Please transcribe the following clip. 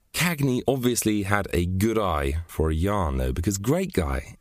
cagney obviously had a good eye for a yarn though because great guy